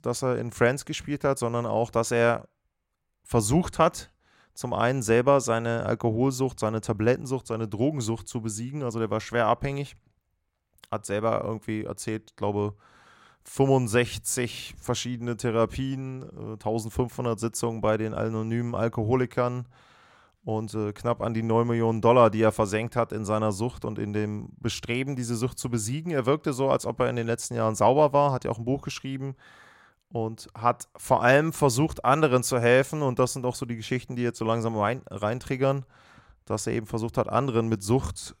dass er in France gespielt hat, sondern auch, dass er versucht hat, zum einen selber seine Alkoholsucht, seine Tablettensucht, seine Drogensucht zu besiegen. Also der war schwer abhängig. Hat selber irgendwie erzählt, glaube 65 verschiedene Therapien, 1500 Sitzungen bei den anonymen Alkoholikern. Und äh, knapp an die 9 Millionen Dollar, die er versenkt hat in seiner Sucht und in dem Bestreben, diese Sucht zu besiegen. Er wirkte so, als ob er in den letzten Jahren sauber war, hat ja auch ein Buch geschrieben und hat vor allem versucht, anderen zu helfen. Und das sind auch so die Geschichten, die jetzt so langsam rein- rein- reintriggern, dass er eben versucht hat, anderen mit